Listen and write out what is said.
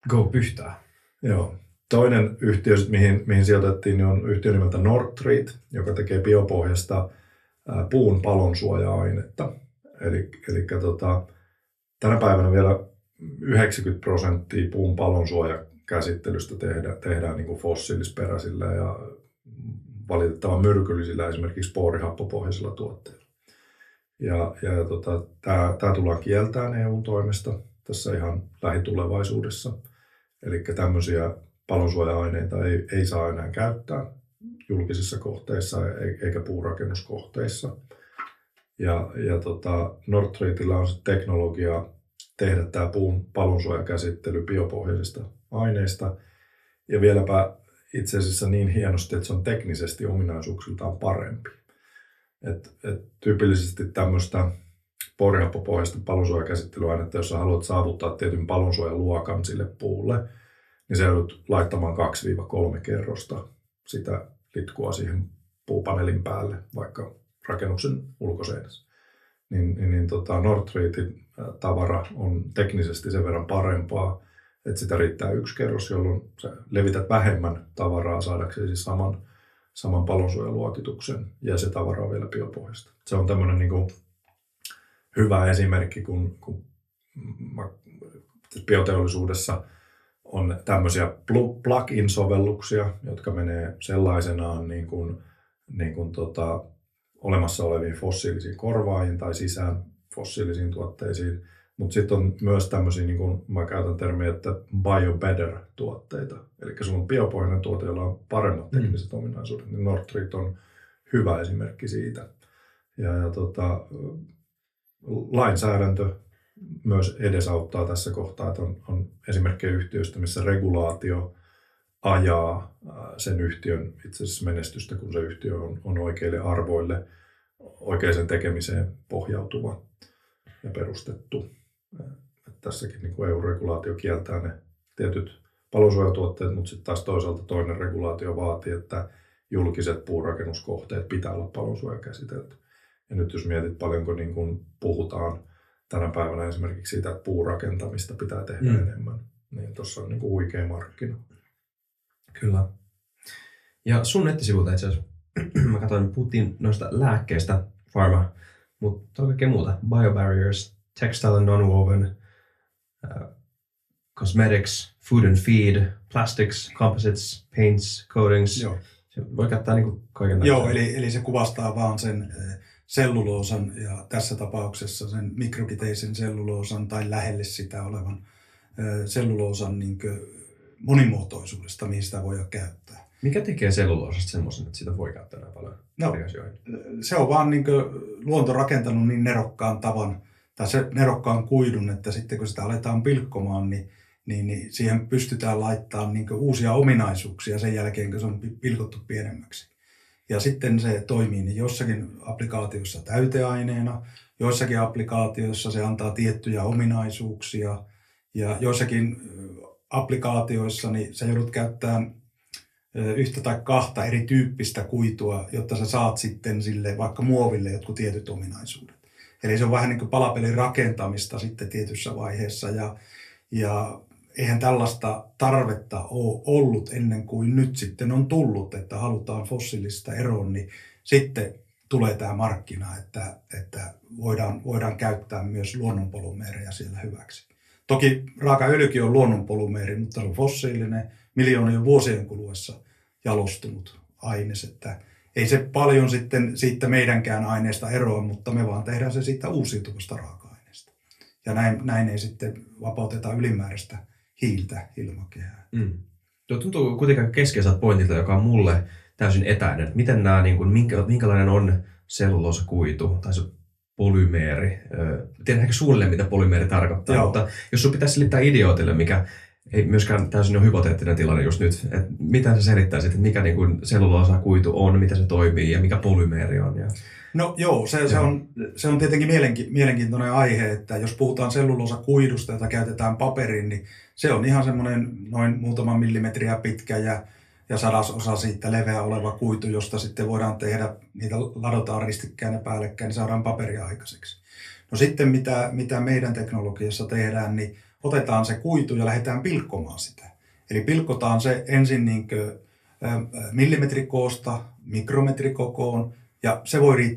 Go pyhtää. Joo. Toinen yhtiö, sitten, mihin, mihin sijoitettiin, niin on yhtiö nimeltä Nordtreet, joka tekee biopohjasta ää, puun palonsuoja-ainetta. Eli, eli tota, tänä päivänä vielä 90 prosenttia puun palonsuoja tehdään, tehdään niin ja valitettavan myrkyllisillä esimerkiksi porihappopohjaisilla tuotteilla. Ja, ja, tota, Tämä tää tullaan kieltämään EU-toimesta tässä ihan lähitulevaisuudessa. Eli tämmöisiä palonsuoja-aineita ei, ei saa enää käyttää julkisissa kohteissa eikä puurakennuskohteissa. Ja, ja tota, North on sitten teknologia tehdä tämä puun palonsuojakäsittely biopohjaisista aineista. Ja vieläpä itse asiassa niin hienosti, että se on teknisesti ominaisuuksiltaan parempi. Et, et tyypillisesti tämmöistä porhappopohjaista palonsuojakäsittelyainetta, jos sä haluat saavuttaa tietyn palonsuojaluokan sille puulle, niin se joudut laittamaan 2-3 kerrosta sitä litkua siihen puupanelin päälle, vaikka rakennuksen ulkoseinässä. Niin, niin, niin tota North tavara on teknisesti sen verran parempaa, että sitä riittää yksi kerros, jolloin sä levität vähemmän tavaraa saadaksesi saman, saman palonsuojeluokituksen ja se tavara on vielä biopohjasta. Se on tämmöinen niin hyvä esimerkki, kun, kun mä, bioteollisuudessa on tämmöisiä plug-in-sovelluksia, jotka menee sellaisenaan niin kuin, niin kuin, tota, olemassa oleviin fossiilisiin korvaajiin tai sisään fossiilisiin tuotteisiin, mutta sitten on myös tämmöisiä, niin kuin mä käytän termiä, että bio-better-tuotteita, eli sulla on biopohjainen tuote, jolla on paremmat tekniset mm. ominaisuudet, niin Nordtreet on hyvä esimerkki siitä. Ja, ja tota, Lainsäädäntö myös edesauttaa tässä kohtaa, että on, on esimerkkejä yhtiöistä, missä regulaatio ajaa sen yhtiön itse menestystä, kun se yhtiö on oikeille arvoille oikeisen tekemiseen pohjautuva ja perustettu. Että tässäkin niin kuin EU-regulaatio kieltää ne tietyt palonsuojatuotteet, mutta sitten taas toisaalta toinen regulaatio vaatii, että julkiset puurakennuskohteet pitää olla palonsuojakäsitelty. Ja nyt jos mietit paljonko niin puhutaan tänä päivänä esimerkiksi siitä, että puurakentamista pitää tehdä mm. enemmän, niin tuossa on niin kuin huikea markkina. Kyllä. Ja sun nettisivulta, itse asiassa, mä katsoin Putin noista lääkkeistä, Pharma, mutta on kaikkea muuta. Biobarriers, textile and non-woven, uh, cosmetics, food and feed, plastics, composites, paints, coatings. Se voi kattaa niin kuin kaiken näitä. Joo, eli, eli, se kuvastaa vaan sen selluloosan ja tässä tapauksessa sen mikrokiteisen selluloosan tai lähelle sitä olevan selluloosan niin monimuotoisuudesta, mihin sitä voidaan käyttää. Mikä tekee selluloosasta semmoisen, että sitä voi käyttää näin paljon no, Se on vaan niin kuin luonto rakentanut niin nerokkaan tavan tai se nerokkaan kuidun, että sitten kun sitä aletaan pilkkomaan, niin, niin, niin siihen pystytään laittamaan niin kuin uusia ominaisuuksia sen jälkeen, kun se on pi- pilkottu pienemmäksi. Ja sitten se toimii niin jossakin applikaatiossa täyteaineena, joissakin applikaatiossa se antaa tiettyjä ominaisuuksia ja joissakin applikaatioissa, niin sä joudut käyttämään yhtä tai kahta eri tyyppistä kuitua, jotta sä saat sitten sille vaikka muoville jotkut tietyt ominaisuudet. Eli se on vähän niin kuin palapelin rakentamista sitten tietyssä vaiheessa ja, ja eihän tällaista tarvetta ole ollut ennen kuin nyt sitten on tullut, että halutaan fossiilista eroon, niin sitten tulee tämä markkina, että, että, voidaan, voidaan käyttää myös luonnonpolumeereja siellä hyväksi. Toki raaka öljykin on luonnonpolumeeri, mutta se on fossiilinen, miljoonien vuosien kuluessa jalostunut aines. Että ei se paljon sitten siitä meidänkään aineesta eroa, mutta me vaan tehdään se siitä uusiutuvasta raaka-aineesta. Ja näin, näin ei sitten vapauteta ylimääräistä hiiltä ilmakehään. Mm. Tuo tuntuu kuitenkin keskeiseltä pointilta, joka on mulle täysin etäinen. Että miten nämä, niin kuin, minkälainen on selluloosa kuitu tai se polymeeri. Mä tiedän ehkä mitä polymeeri tarkoittaa, joo. mutta jos sun pitäisi selittää idiootille, mikä ei myöskään täysin ole hypoteettinen tilanne just nyt, että mitä sä selittää sitten, mikä niin selluloosa kuitu on, mitä se toimii ja mikä polymeeri on. Ja, no joo, se, ja. se, on, se on, tietenkin mielenki, mielenkiintoinen aihe, että jos puhutaan selluloosa kuidusta, jota käytetään paperiin, niin se on ihan semmoinen noin muutaman millimetriä pitkä ja ja sadasosa siitä leveä oleva kuitu, josta sitten voidaan tehdä, niitä ladotaan ristikkään ja päällekkäin, niin saadaan paperia aikaiseksi. No sitten mitä, mitä meidän teknologiassa tehdään, niin otetaan se kuitu ja lähdetään pilkkomaan sitä. Eli pilkotaan se ensin niin kuin millimetrikoosta, mikrometrikokoon, ja se voi